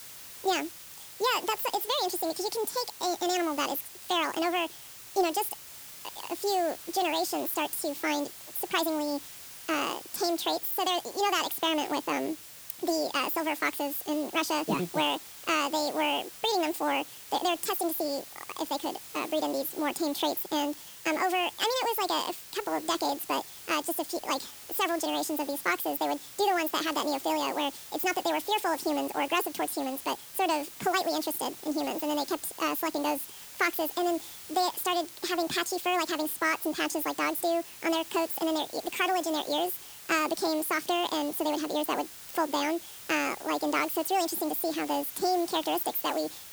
Yeah, yeah, that's a, it's very interesting because you can take a, an animal that is feral and over, you know, just. A few generations start to find surprisingly uh, tame traits. So there, you know that experiment with um, the uh, silver foxes in Russia, yeah. where yes. uh, they were breeding them for they're, they're testing to see if they could uh, breed in these more tame traits and. Um, over, I mean, it was like a, a f- couple of decades, but uh, just a few, like several generations of these foxes, they would do the ones that had that neophilia where it's not that they were fearful of humans or aggressive towards humans, but sort of politely interested in humans. And then they kept uh, selecting those foxes. And then they started having patchy fur, like having spots and patches like dogs do on their coats and then their the cartilage in their ears uh, became softer and so they would have ears that would fold down uh, like in dogs. So it's really interesting to see how those tame characteristics that we